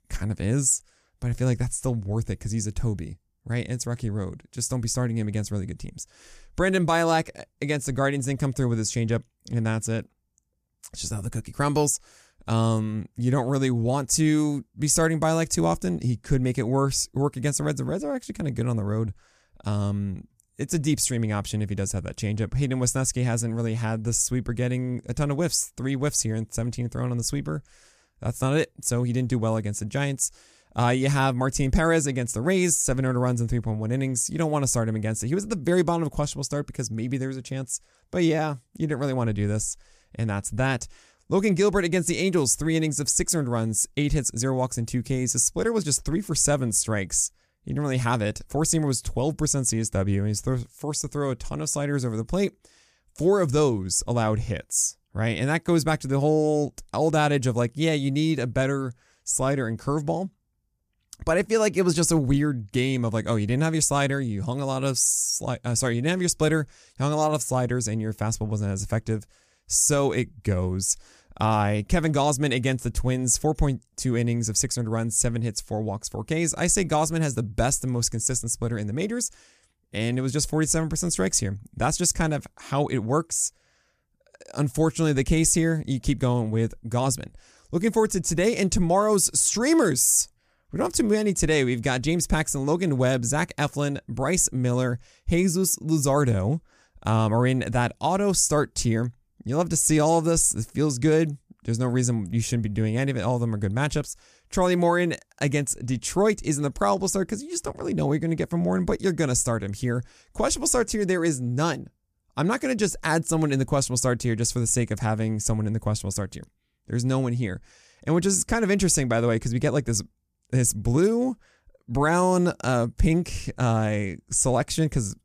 kind of is, but I feel like that's still worth it because he's a Toby, right? And it's Rocky Road. Just don't be starting him against really good teams. Brandon Bilak against the Guardians didn't come through with his changeup, and that's it. It's just how the cookie crumbles. Um, you don't really want to be starting Bylack too often. He could make it worse work against the Reds. The Reds are actually kind of good on the road. Um it's a deep streaming option if he does have that changeup. Hayden Wisneski hasn't really had the sweeper getting a ton of whiffs. Three whiffs here and 17 thrown on the sweeper. That's not it. So he didn't do well against the Giants. Uh, you have Martin Perez against the Rays. Seven earned runs and 3.1 innings. You don't want to start him against it. He was at the very bottom of a questionable start because maybe there was a chance. But yeah, you didn't really want to do this. And that's that. Logan Gilbert against the Angels. Three innings of six earned runs, eight hits, zero walks, and two Ks. The splitter was just three for seven strikes. You did not really have it. Four-seamer was twelve percent CSW. He's forced to throw a ton of sliders over the plate. Four of those allowed hits, right? And that goes back to the whole old adage of like, yeah, you need a better slider and curveball. But I feel like it was just a weird game of like, oh, you didn't have your slider. You hung a lot of sli- uh, sorry, you didn't have your splitter. You Hung a lot of sliders, and your fastball wasn't as effective. So it goes. Uh, kevin gosman against the twins 4.2 innings of 600 runs 7 hits 4 walks 4 k's i say gosman has the best and most consistent splitter in the majors and it was just 47% strikes here that's just kind of how it works unfortunately the case here you keep going with gosman looking forward to today and tomorrow's streamers we don't have too many today we've got james paxton logan webb zach efflin bryce miller jesus luzardo um, are in that auto start tier you have to see all of this. It feels good. There's no reason you shouldn't be doing any of it. All of them are good matchups. Charlie Morin against Detroit is in the probable start, because you just don't really know what you're gonna get from Morin, but you're gonna start him here. Questionable starts here, there is none. I'm not gonna just add someone in the questionable start tier just for the sake of having someone in the questionable start tier. There's no one here. And which is kind of interesting, by the way, because we get like this this blue, brown, uh pink uh selection, because